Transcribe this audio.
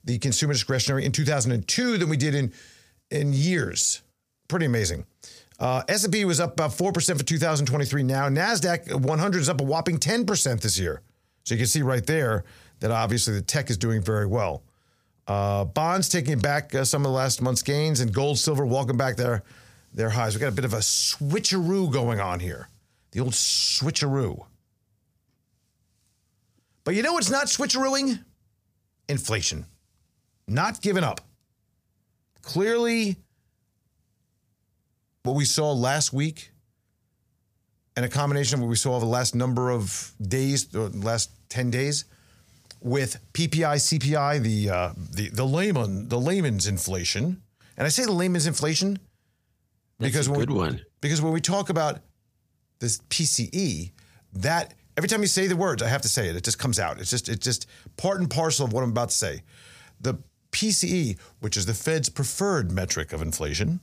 the consumer discretionary in two thousand and two than we did in in years. Pretty amazing. Uh, S&P was up about 4% for 2023 now. NASDAQ 100 is up a whopping 10% this year. So you can see right there that obviously the tech is doing very well. Uh, bonds taking back uh, some of the last month's gains. And gold, silver walking back their, their highs. We've got a bit of a switcheroo going on here. The old switcheroo. But you know what's not switcherooing? Inflation. Not giving up. Clearly... What we saw last week, and a combination of what we saw the last number of days, the last ten days, with PPI, CPI, the uh, the the layman the layman's inflation, and I say the layman's inflation because when we, one. because when we talk about this PCE, that every time you say the words, I have to say it. It just comes out. It's just it's just part and parcel of what I'm about to say. The PCE, which is the Fed's preferred metric of inflation